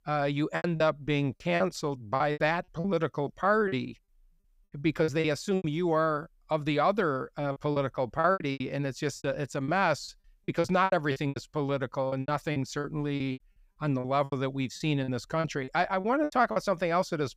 uh, you end up being canceled by that political party because they assume you are of the other uh, political party, and it's just a, it's a mess. Because not everything is political and nothing certainly on the level that we've seen in this country. I, I want to talk about something else that is